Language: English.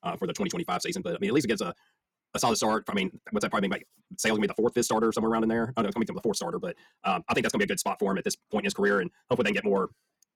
for the 2025 season. But, I mean, at least it gives a a solid start. I mean, what's that probably mean? Like, Sale's going to be the fourth, fifth starter somewhere around in there. Oh, no, it's going to be the fourth starter. But um, I think that's going to be a good spot for him at this point in his career. And hopefully they can get more